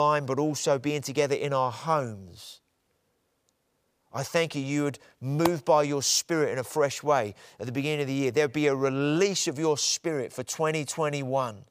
but also being together in our homes. I thank you, you would move by your spirit in a fresh way at the beginning of the year. There'd be a release of your spirit for 2021